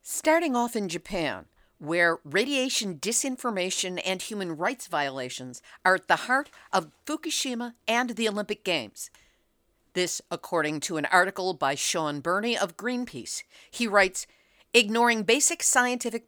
Starting off in Japan, where radiation disinformation and human rights violations are at the heart of Fukushima and the Olympic Games. This, according to an article by Sean Burney of Greenpeace. He writes Ignoring basic scientific